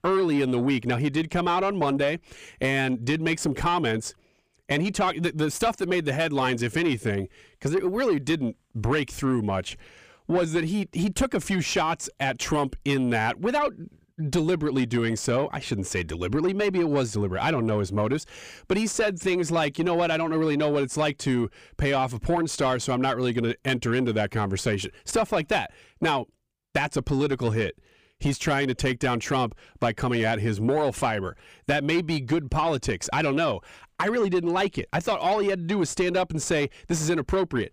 early in the week now he did come out on monday and did make some comments and he talked the, the stuff that made the headlines if anything cuz it really didn't break through much was that he he took a few shots at trump in that without Deliberately doing so. I shouldn't say deliberately. Maybe it was deliberate. I don't know his motives. But he said things like, you know what? I don't really know what it's like to pay off a porn star, so I'm not really going to enter into that conversation. Stuff like that. Now, that's a political hit. He's trying to take down Trump by coming at his moral fiber. That may be good politics. I don't know. I really didn't like it. I thought all he had to do was stand up and say, this is